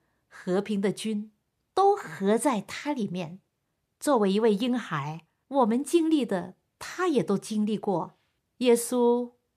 、和平的君，都合在他里面。作为一位婴孩，我们经历的，他也都经历过。耶稣